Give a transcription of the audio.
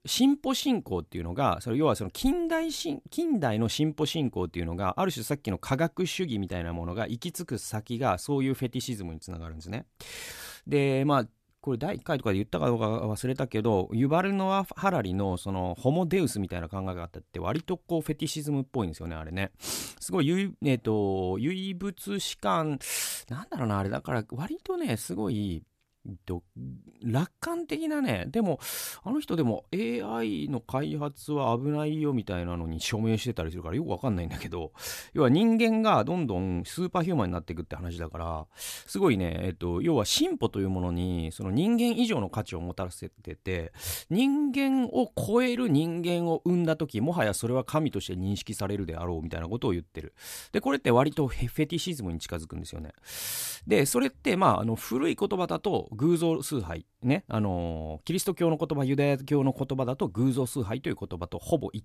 進歩信仰っていうのが、それ要はその近代進、近代の進歩信仰っていうのが、ある種さっきの科学主義みたいなものが行き着く先が、そういうフェティシズムにつながるんですね。で、まあ、これ第1回とかで言ったかどうか忘れたけど、ユバルノア・ハラリのそのホモデウスみたいな考えがあったって、割とこうフェティシズムっぽいんですよね、あれね。すごい、えっ、ー、と、唯物士官、なんだろうな、あれだから割とね、すごい、楽観的なね。でも、あの人でも AI の開発は危ないよみたいなのに署名してたりするからよくわかんないんだけど、要は人間がどんどんスーパーヒューマンになっていくって話だから、すごいね、えっ、ー、と、要は進歩というものにその人間以上の価値を持たせてて、人間を超える人間を生んだ時、もはやそれは神として認識されるであろうみたいなことを言ってる。で、これって割とフェティシズムに近づくんですよね。で、それって、まあ、あの古い言葉だと、偶像崇拝。ね。あの、キリスト教の言葉、ユダヤ教の言葉だと、偶像崇拝という言葉とほぼ一